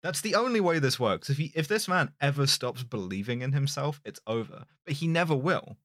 that's the only way this works. If he, if this man ever stops believing in himself, it's over. But he never will